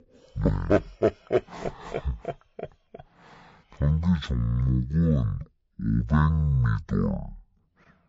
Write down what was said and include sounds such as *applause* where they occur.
네. *웃음* *웃음* 경기 종목은 500미돌